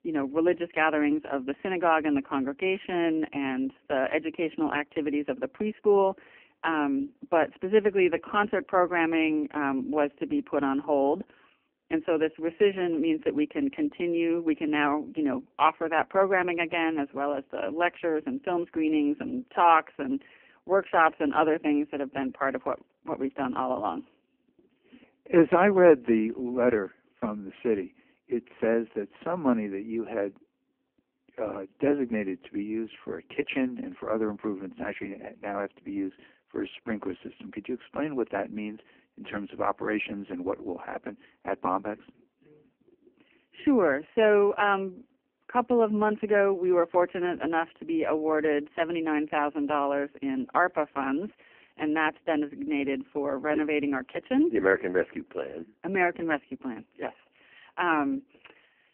you know, religious gatherings of the synagogue and the congregation, and the educational activities of the preschool. Um, but specifically, the concert programming um, was to be put on hold. And so, this rescission means that we can continue. We can now, you know, offer that programming again, as well as the lectures and film screenings and talks and workshops and other things that have been part of what what we've done all along. As I read the letter from the city, it says that some money that you had uh, designated to be used for a kitchen and for other improvements actually now have to be used for a sprinkler system. Could you explain what that means in terms of operations and what will happen at Bombex? Sure. So. Um- Couple of months ago, we were fortunate enough to be awarded seventy-nine thousand dollars in ARPA funds, and that's designated for renovating our kitchen. The American Rescue Plan. American Rescue Plan. Yes. yes. Um,